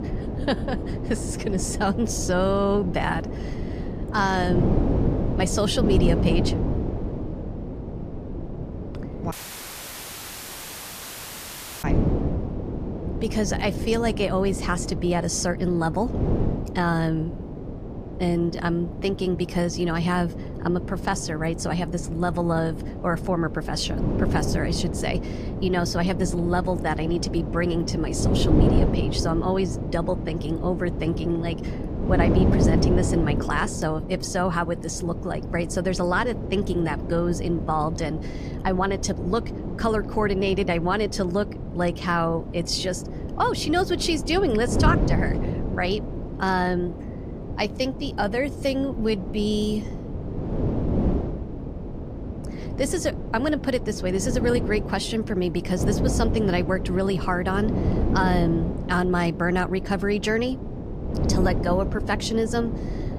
this is going to sound so bad um my social media page why because i feel like it always has to be at a certain level um and i'm thinking because you know i have i'm a professor right so i have this level of or a former professor professor i should say you know so i have this level that i need to be bringing to my social media page so i'm always double thinking overthinking like would i be presenting this in my class so if so how would this look like right so there's a lot of thinking that goes involved and i wanted to look color coordinated i wanted to look like how it's just oh she knows what she's doing let's talk to her right um, i think the other thing would be this is a, i'm going to put it this way this is a really great question for me because this was something that i worked really hard on um, on my burnout recovery journey to let go of perfectionism